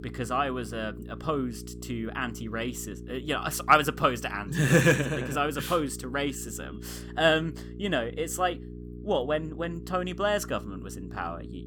because I was, uh, uh, you know, I was opposed to anti-racism you i was opposed to anti racism because i was opposed to racism um, you know it's like what when, when tony blair's government was in power